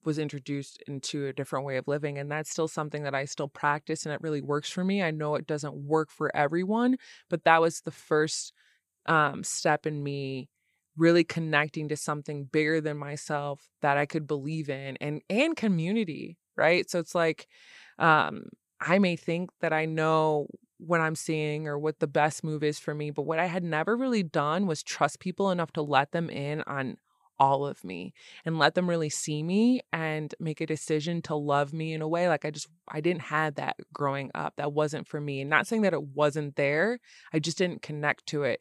was introduced into a different way of living. And that's still something that I still practice. And it really works for me. I know it doesn't work for everyone, but that was the first, um, step in me really connecting to something bigger than myself that I could believe in and, and community. Right. So it's like, um, I may think that I know what I'm seeing or what the best move is for me, but what I had never really done was trust people enough to let them in on, all of me and let them really see me and make a decision to love me in a way like i just i didn't have that growing up that wasn't for me and not saying that it wasn't there i just didn't connect to it